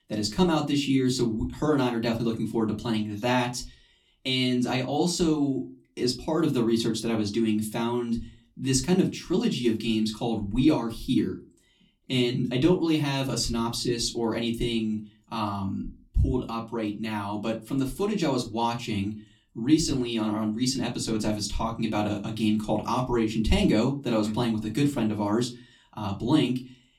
that has come out this year. So w- her and I are definitely looking forward to playing that. And I also, as part of the research that I was doing, found this kind of trilogy of games called We Are Here. And I don't really have a synopsis or anything um, pulled up right now, but from the footage I was watching recently on, on recent episodes, I was talking about a, a game called Operation Tango that I was mm-hmm. playing with a good friend of ours, uh, Blink.